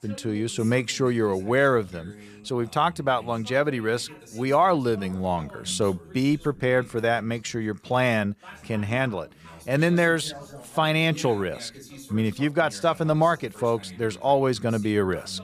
to you. So make sure you're aware of them. So we've talked about longevity risk. We are living longer. So be prepared for that. Make sure your plan can handle it. And then there's financial risk. I mean, if you've got stuff in the market, folks, there's always going to be a